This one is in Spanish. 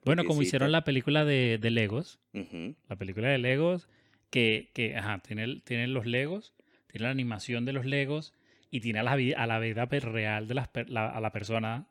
por Bueno, piecita. como hicieron la película de, de Legos uh-huh. La película de Legos Que, que ajá, tiene, tiene Los Legos, tiene la animación de los Legos Y tiene a la, a la vida Real de las, la, a la persona